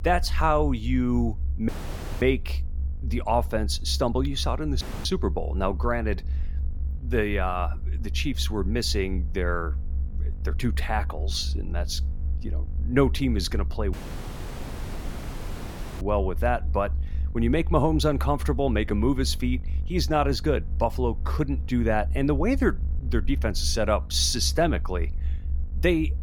that's how you make the offense stumble you saw it in the super bowl now granted the uh the chiefs were missing their their two tackles and that's you know no team is going to play well with that but when you make mahomes uncomfortable make him move his feet he's not as good buffalo couldn't do that and the way their their defense is set up systemically they